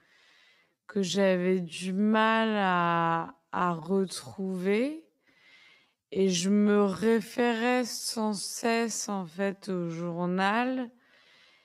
que J'avais du mal à, à retrouver et je me référais sans cesse en fait au journal